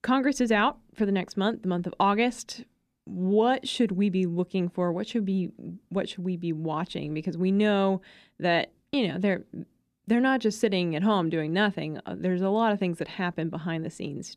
congress is out for the next month the month of august what should we be looking for what should be what should we be watching because we know that you know they're they're not just sitting at home doing nothing. There's a lot of things that happen behind the scenes